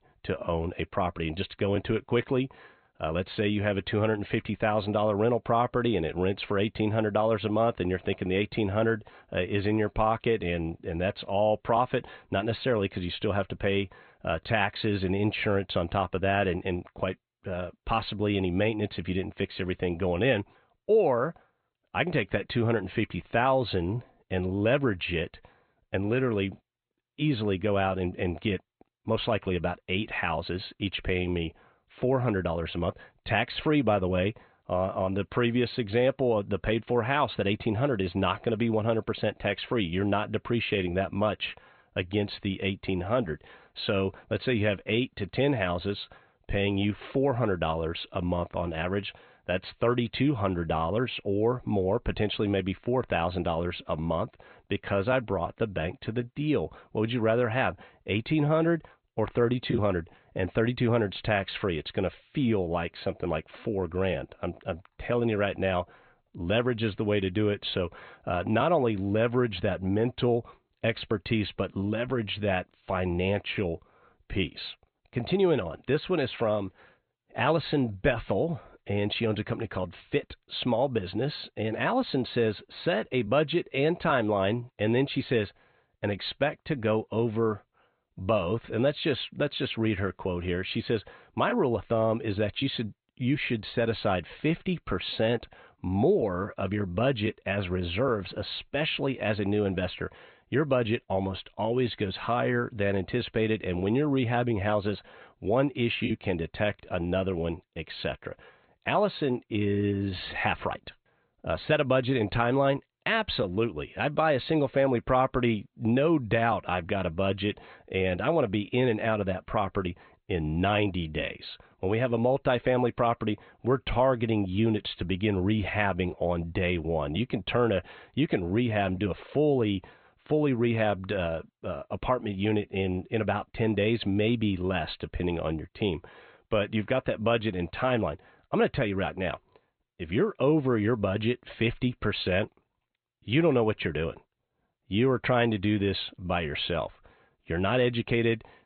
to own a property. And just to go into it quickly, uh, let's say you have a two hundred and fifty thousand dollars rental property, and it rents for eighteen hundred dollars a month, and you're thinking the eighteen hundred uh, is in your pocket, and and that's all profit. Not necessarily because you still have to pay uh, taxes and insurance on top of that, and and quite uh, possibly any maintenance if you didn't fix everything going in. Or I can take that two hundred and fifty thousand and leverage it, and literally easily go out and and get most likely about eight houses, each paying me. $400 a month. Tax free by the way. Uh, on the previous example of the paid for house that 1800 is not going to be 100% tax free. You're not depreciating that much against the 1800. So, let's say you have 8 to 10 houses paying you $400 a month on average. That's $3200 or more, potentially maybe $4000 a month because I brought the bank to the deal. What would you rather have? 1800 or 3200? and $3200 is tax-free it's going to feel like something like $4 grand I'm, I'm telling you right now leverage is the way to do it so uh, not only leverage that mental expertise but leverage that financial piece continuing on this one is from allison bethel and she owns a company called fit small business and allison says set a budget and timeline and then she says and expect to go over both and let's just let's just read her quote here she says my rule of thumb is that you should you should set aside 50% more of your budget as reserves especially as a new investor your budget almost always goes higher than anticipated and when you're rehabbing houses one issue can detect another one etc allison is half right uh, set a budget and timeline Absolutely. I buy a single family property. No doubt I've got a budget and I want to be in and out of that property in 90 days. When we have a multifamily property, we're targeting units to begin rehabbing on day one. You can turn a, you can rehab and do a fully, fully rehabbed uh, uh, apartment unit in, in about 10 days, maybe less depending on your team, but you've got that budget and timeline. I'm going to tell you right now, if you're over your budget, 50%, you don't know what you're doing. You are trying to do this by yourself. You're not educated.